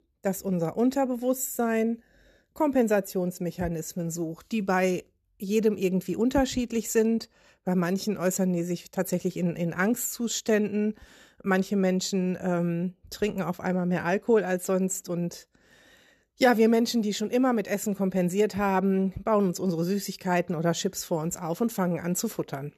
dass unser Unterbewusstsein Kompensationsmechanismen sucht, die bei jedem irgendwie unterschiedlich sind. Bei manchen äußern die sich tatsächlich in, in Angstzuständen. Manche Menschen ähm, trinken auf einmal mehr Alkohol als sonst. Und ja, wir Menschen, die schon immer mit Essen kompensiert haben, bauen uns unsere Süßigkeiten oder Chips vor uns auf und fangen an zu futtern.